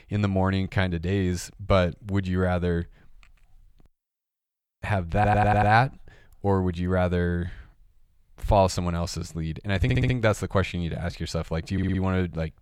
in the morning kind of days. But would you rather have that, or would you rather follow someone else's lead? And I think that's the question you need to ask yourself. Like, do you want to like